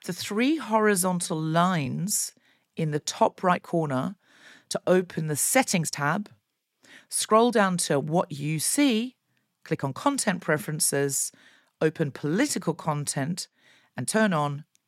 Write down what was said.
the three horizontal lines in the top right corner to open the settings tab, scroll down to what you see. Click on content preferences, open political content, and turn on